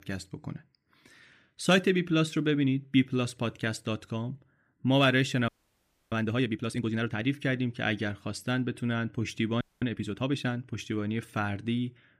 بکنه سایت B پلاس رو ببینید bpluspodcast.com ما برای شنونده های بی پلاس این گزینه رو تعریف کردیم که اگر خواستن بتونن پشتیبان اپیزودها بشن پشتیبانی فردی